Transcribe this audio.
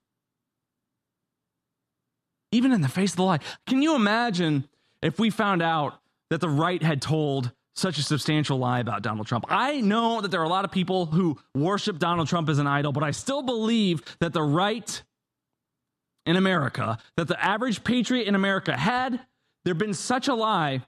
Even in the face of the lie. Can you imagine if we found out that the right had told such a substantial lie about Donald Trump? I know that there are a lot of people who worship Donald Trump as an idol, but I still believe that the right. In America, that the average patriot in America had there been such a lie